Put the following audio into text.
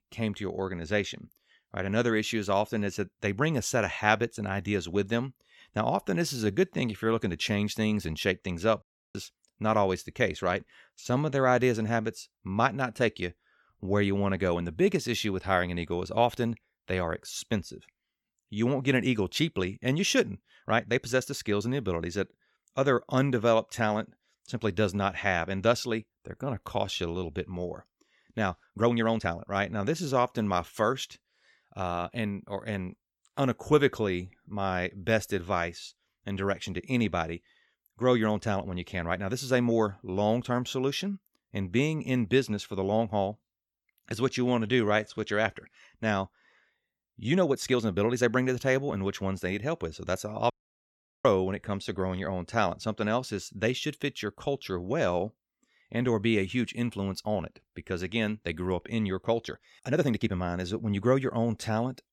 came to your organization right another issue is often is that they bring a set of habits and ideas with them now often this is a good thing if you're looking to change things and shake things up is not always the case right some of their ideas and habits might not take you where you want to go and the biggest issue with hiring an eagle is often they are expensive you won't get an eagle cheaply and you shouldn't right they possess the skills and the abilities that other undeveloped talent Simply does not have, and thusly, they're going to cost you a little bit more. Now, growing your own talent, right? Now, this is often my first, uh, and or and unequivocally my best advice and direction to anybody: grow your own talent when you can, right? Now, this is a more long-term solution, and being in business for the long haul is what you want to do, right? It's what you're after. Now you know what skills and abilities they bring to the table and which ones they need help with so that's obviously pro when it comes to growing your own talent something else is they should fit your culture well and or be a huge influence on it because again they grew up in your culture another thing to keep in mind is that when you grow your own talent